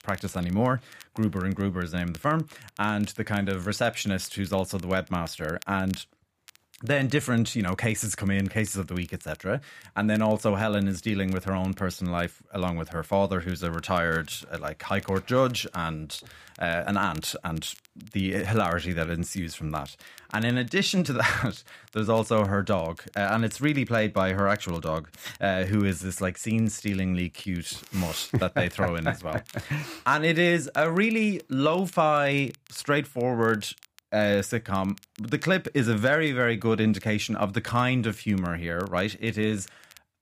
practice anymore gruber and gruber's name of the firm and the kind of receptionist who's also the webmaster and then different you know cases come in cases of the week etc and then also helen is dealing with her own personal life along with her father who's a retired like high court judge and uh, an aunt and the hilarity that ensues from that and in addition to that there's also her dog uh, and it's really played by her actual dog uh, who is this like scene stealingly cute mutt that they throw in as well and it is a really lo-fi straightforward uh, sitcom The clip is a very, very good indication of the kind of humor here, right? It is